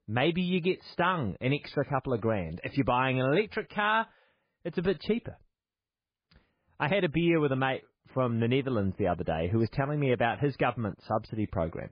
maybe you get stung an extra couple of grand. If you're buying an electric car, it's a bit cheaper. I had a beer with a mate from the Netherlands the other day who was telling me about his government subsidy program.